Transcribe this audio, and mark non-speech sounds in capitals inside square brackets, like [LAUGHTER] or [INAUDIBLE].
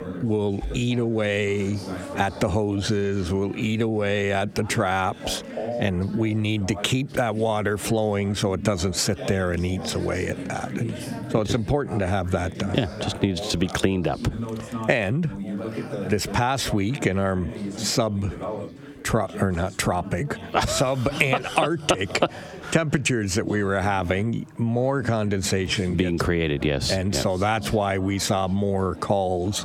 will eat away at the hoses. Will eat away at the traps. And we need to keep that water flowing so it doesn't sit there and eats away at that. And so it's just, important to have that done. Yeah, just needs to be cleaned up. And this past week in our sub or not tropic [LAUGHS] sub Antarctic. [LAUGHS] Temperatures that we were having, more condensation being created, in. yes. And yeah. so that's why we saw more calls